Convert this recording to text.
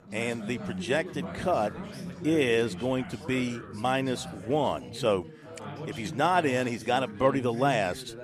and the projected cut is going to be minus one. So, if he's not in, he's got to birdie the last.